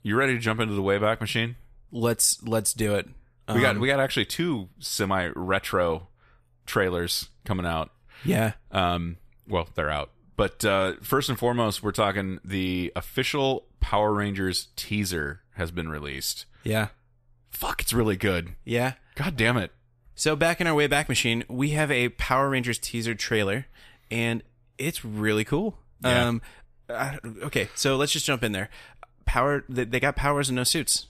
You ready to jump into the Wayback Machine? Let's let's do it. Um, we got we got actually two semi retro trailers coming out. Yeah. Um. Well, they're out. But uh, first and foremost, we're talking the official Power Rangers teaser has been released. Yeah, fuck, it's really good. Yeah, god damn it. So back in our way back machine, we have a Power Rangers teaser trailer, and it's really cool. Yeah. Um, I, okay, so let's just jump in there. Power—they got powers and no suits.